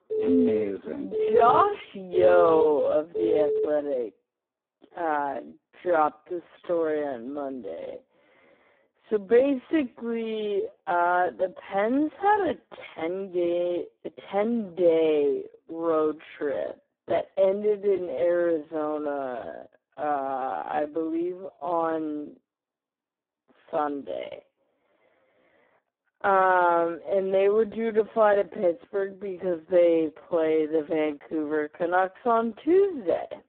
amazing. Josh Yo of the Athletic uh, dropped the story on Monday. So basically, uh, the Pens had a 10 day road trip that ended in Arizona, uh, I believe, on Sunday. Um, and they were due to fly to Pittsburgh because they play the Vancouver Canucks on Tuesday.